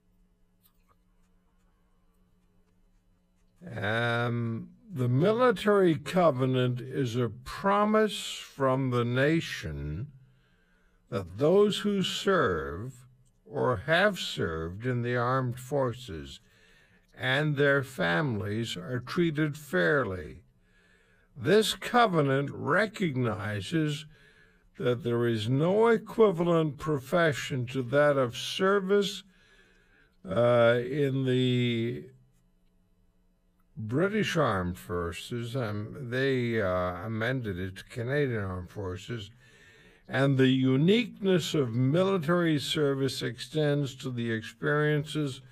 Um, the Military Covenant is a promise from the nation that those who serve or have served in the armed forces and their families are treated fairly. This covenant recognizes that there is no equivalent profession to that of service uh, in the British Armed Forces. Um, they uh, amended it to Canadian Armed Forces. And the uniqueness of military service extends to the experiences